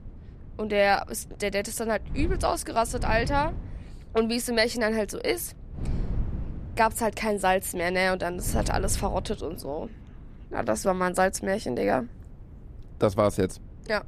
Und der hat der, der ist dann halt übelst ausgerastet, Alter. Und wie es im Märchen dann halt so ist gab's halt kein Salz mehr, ne? Und dann ist halt alles verrottet und so. Na, ja, das war mein Salzmärchen, Digga. Das war's jetzt? Ja.